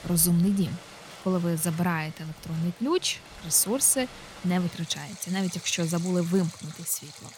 Розумний дім. Коли ви забираєте електронний ключ, ресурси не витрачаються, навіть якщо забули вимкнути світло.